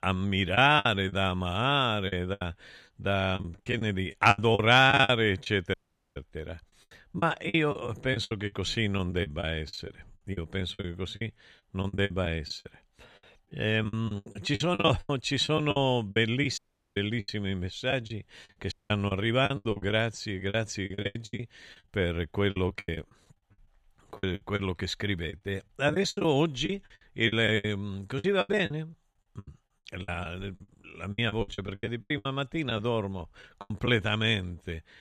ammirare da amare, da, da che ne dico, adorare, eccetera, eccetera. Ma io penso che così non debba essere. Io penso che così non debba essere. Ehm, ci sono bellissimi bellissimi messaggi che stanno arrivando. Grazie, grazie, Gregi, per quello che quel, quello che scrivete. Adesso. Oggi il, così va bene. La, la mia voce, perché di prima mattina dormo completamente,